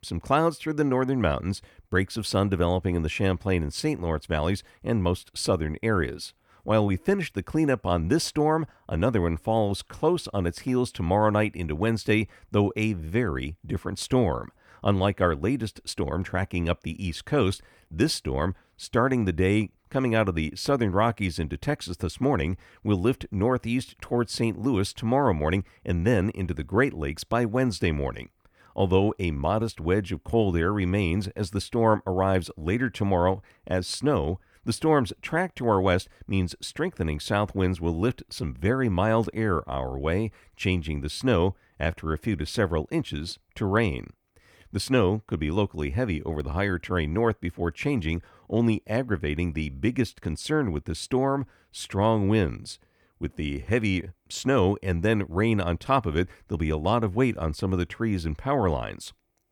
some clouds through the northern mountains, breaks of sun developing in the Champlain and St. Lawrence valleys, and most southern areas. While we finish the cleanup on this storm, another one falls close on its heels tomorrow night into Wednesday, though a very different storm. Unlike our latest storm tracking up the East Coast, this storm, starting the day coming out of the Southern Rockies into Texas this morning, will lift northeast toward St. Louis tomorrow morning and then into the Great Lakes by Wednesday morning. Although a modest wedge of cold air remains as the storm arrives later tomorrow as snow, the storm's track to our west means strengthening south winds will lift some very mild air our way, changing the snow, after a few to several inches, to rain the snow could be locally heavy over the higher terrain north before changing only aggravating the biggest concern with the storm strong winds with the heavy snow and then rain on top of it there'll be a lot of weight on some of the trees and power lines.